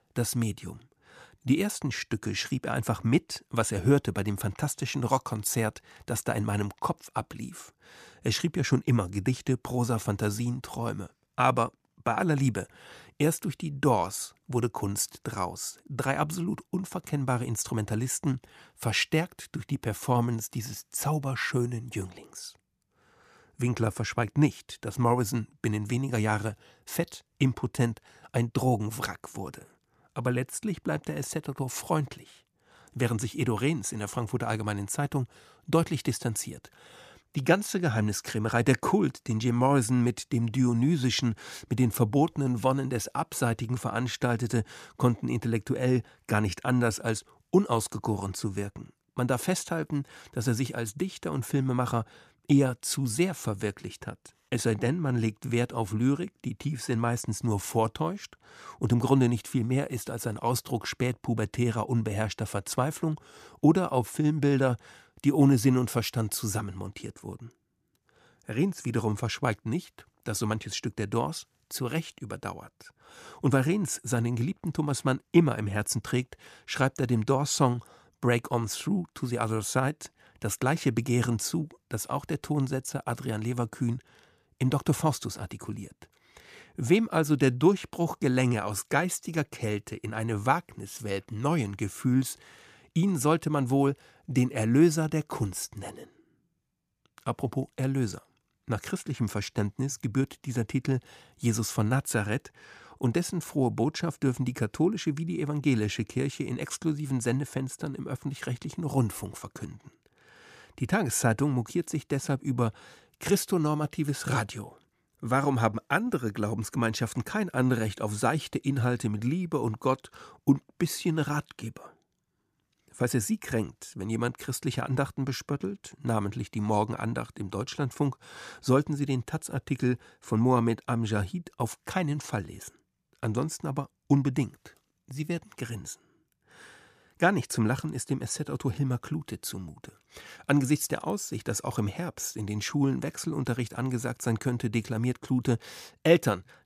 das Medium. Die ersten Stücke schrieb er einfach mit, was er hörte bei dem fantastischen Rockkonzert, das da in meinem Kopf ablief. Er schrieb ja schon immer Gedichte, Prosa, Fantasien, Träume. Aber bei aller Liebe, erst durch die Doors wurde Kunst draus. Drei absolut unverkennbare Instrumentalisten, verstärkt durch die Performance dieses zauberschönen Jünglings. Winkler verschweigt nicht, dass Morrison binnen weniger Jahre fett, impotent, ein Drogenwrack wurde. Aber letztlich bleibt der Essatator freundlich, während sich Edo Rehns in der Frankfurter Allgemeinen Zeitung deutlich distanziert. Die ganze Geheimniskrämerei, der Kult, den Jim Morrison mit dem Dionysischen, mit den verbotenen Wonnen des Abseitigen veranstaltete, konnten intellektuell gar nicht anders als unausgegoren zu wirken. Man darf festhalten, dass er sich als Dichter und Filmemacher eher zu sehr verwirklicht hat. Es sei denn, man legt Wert auf Lyrik, die Tiefsinn meistens nur vortäuscht und im Grunde nicht viel mehr ist als ein Ausdruck spätpubertärer unbeherrschter Verzweiflung oder auf Filmbilder, die ohne Sinn und Verstand zusammenmontiert wurden. Herr Rehns wiederum verschweigt nicht, dass so manches Stück der Dors zu Recht überdauert. Und weil Rehns seinen geliebten Thomas Mann immer im Herzen trägt, schreibt er dem Dors Song Break On Through to the Other Side das gleiche Begehren zu, das auch der Tonsetzer Adrian Leverkühn in Dr. Faustus artikuliert. Wem also der Durchbruch gelänge aus geistiger Kälte in eine Wagniswelt neuen Gefühls, ihn sollte man wohl den Erlöser der Kunst nennen. Apropos Erlöser. Nach christlichem Verständnis gebührt dieser Titel Jesus von Nazareth, und dessen frohe Botschaft dürfen die katholische wie die evangelische Kirche in exklusiven Sendefenstern im öffentlich rechtlichen Rundfunk verkünden. Die Tageszeitung mokiert sich deshalb über Normatives radio warum haben andere glaubensgemeinschaften kein anrecht auf seichte inhalte mit liebe und gott und bisschen ratgeber falls er sie kränkt wenn jemand christliche andachten bespöttelt namentlich die morgenandacht im deutschlandfunk sollten sie den tatzartikel von mohammed amjahid auf keinen fall lesen ansonsten aber unbedingt sie werden grinsen Gar nicht zum Lachen ist dem Essetautor Hilmar Klute zumute. Angesichts der Aussicht, dass auch im Herbst in den Schulen Wechselunterricht angesagt sein könnte, deklamiert Klute: „Eltern,